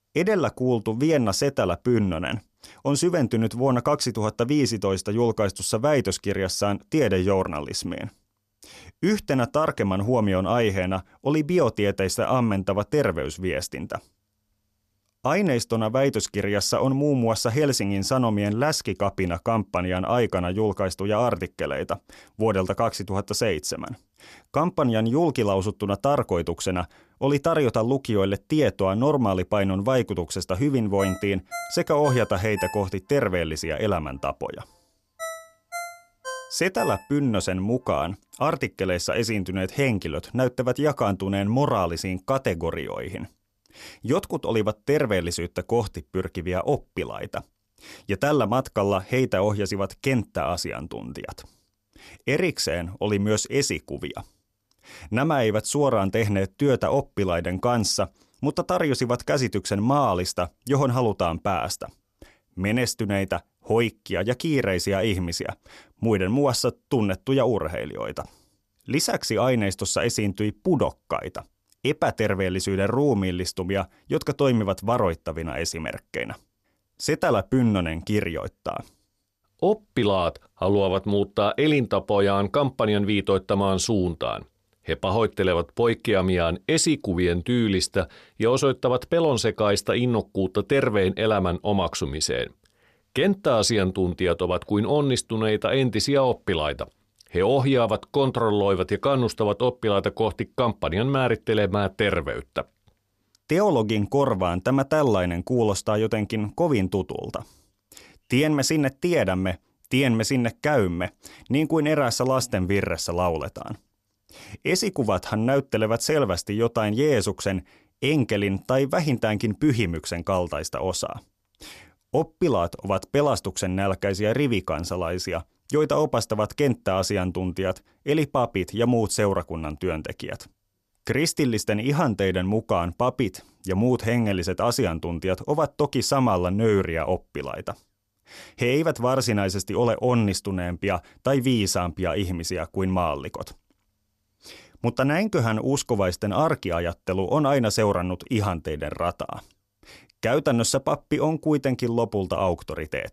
Edellä kuultu Vienna Setälä pynnönen on syventynyt vuonna 2015 julkaistussa väitöskirjassaan tiedejournalismiin. Yhtenä tarkemman huomion aiheena oli biotieteistä ammentava terveysviestintä. Aineistona väitöskirjassa on muun muassa Helsingin sanomien läskikapina-kampanjan aikana julkaistuja artikkeleita vuodelta 2007. Kampanjan julkilausuttuna tarkoituksena oli tarjota lukijoille tietoa normaalipainon vaikutuksesta hyvinvointiin sekä ohjata heitä kohti terveellisiä elämäntapoja. Setällä Pynnösen mukaan artikkeleissa esiintyneet henkilöt näyttävät jakaantuneen moraalisiin kategorioihin. Jotkut olivat terveellisyyttä kohti pyrkiviä oppilaita, ja tällä matkalla heitä ohjasivat kenttäasiantuntijat. Erikseen oli myös esikuvia, Nämä eivät suoraan tehneet työtä oppilaiden kanssa, mutta tarjosivat käsityksen maalista, johon halutaan päästä. Menestyneitä, hoikkia ja kiireisiä ihmisiä muiden muassa tunnettuja urheilijoita. Lisäksi aineistossa esiintyi pudokkaita, epäterveellisyyden ruumiillistumia, jotka toimivat varoittavina esimerkkeinä. Setälä Pynnönen kirjoittaa: "Oppilaat haluavat muuttaa elintapojaan kampanjan viitoittamaan suuntaan." He pahoittelevat poikkeamiaan esikuvien tyylistä ja osoittavat pelonsekaista innokkuutta terveen elämän omaksumiseen. Kenttäasiantuntijat ovat kuin onnistuneita entisiä oppilaita. He ohjaavat, kontrolloivat ja kannustavat oppilaita kohti kampanjan määrittelemää terveyttä. Teologin korvaan tämä tällainen kuulostaa jotenkin kovin tutulta. Tien me sinne tiedämme, tien me sinne käymme, niin kuin eräässä lastenvirrassa lauletaan. Esikuvathan näyttelevät selvästi jotain Jeesuksen, enkelin tai vähintäänkin pyhimyksen kaltaista osaa. Oppilaat ovat pelastuksen nälkäisiä rivikansalaisia, joita opastavat kenttäasiantuntijat, eli papit ja muut seurakunnan työntekijät. Kristillisten ihanteiden mukaan papit ja muut hengelliset asiantuntijat ovat toki samalla nöyriä oppilaita. He eivät varsinaisesti ole onnistuneempia tai viisaampia ihmisiä kuin maallikot mutta näinköhän uskovaisten arkiajattelu on aina seurannut ihanteiden rataa. Käytännössä pappi on kuitenkin lopulta